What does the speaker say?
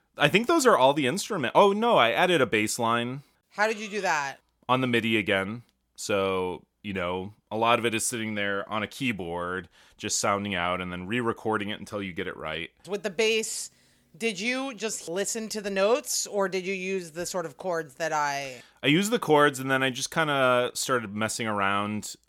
i think those are all the instrument oh no i added a bass line how did you do that on the midi again so you know a lot of it is sitting there on a keyboard just sounding out and then re-recording it until you get it right it's with the bass did you just listen to the notes or did you use the sort of chords that I I used the chords and then I just kind of started messing around